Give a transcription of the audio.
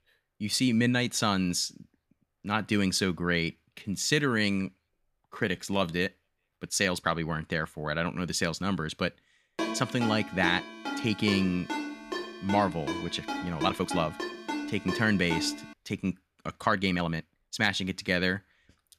you see Midnight Suns not doing so great considering critics loved it, but sales probably weren't there for it. I don't know the sales numbers, but something like that taking Marvel, which you know, a lot of folks love, taking turn-based, taking a card game element, smashing it together,